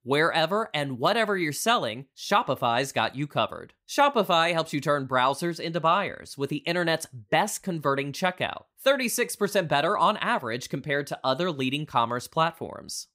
wherever and whatever you're selling, Shopify's got you covered. Shopify helps you turn browsers into buyers with the internet's best converting checkout, 36% better on average compared to other leading commerce platforms.